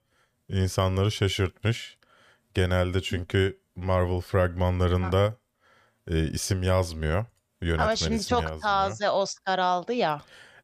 insanları şaşırtmış. Genelde çünkü Marvel fragmanlarında e, isim yazmıyor. Yönetmen Ama şimdi ismi çok yazmıyor. taze Oscar aldı ya.